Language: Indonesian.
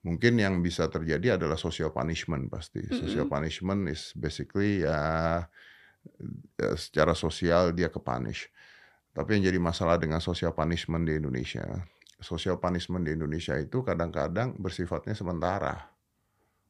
Mungkin yeah. yang bisa terjadi adalah social punishment pasti mm-hmm. Social punishment is basically ya Secara sosial dia ke punish Tapi yang jadi masalah dengan social punishment di Indonesia Social punishment di Indonesia itu kadang-kadang bersifatnya sementara